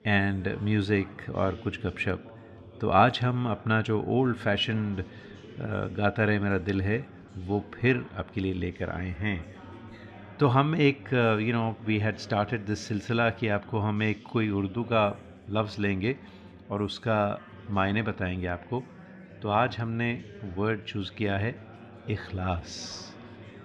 and music और कुछ गप तो आज हम अपना जो ओल्ड फैशन Uh, गाता रहे मेरा दिल है वो फिर आपके लिए लेकर आए हैं तो हम एक you know we had started this सिलसिला कि आपको हम एक कोई उर्दू का लफ्ज़ लेंगे और उसका मायने बताएंगे आपको तो आज हमने वर्ड चूज़ किया है इखलास